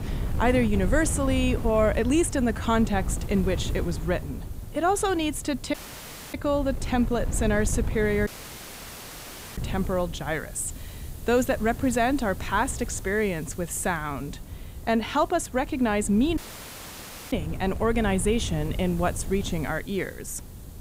either universally or at least in the context in which it was written. It also needs to tickle the templates in our superior temporal gyrus, those that represent our past experience with sound, and help us recognize meaning and organization in what's reaching our ears.